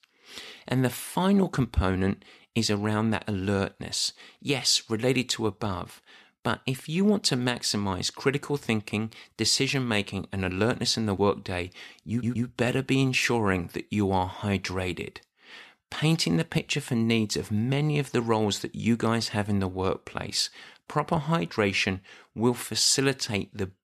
And the final component is around that alertness. Yes, related to above. But if you want to maximize critical thinking, decision making, and alertness in the workday, you better be ensuring that you are hydrated. Painting the picture for needs of many of the roles that you guys have in the workplace, proper hydration will facilitate the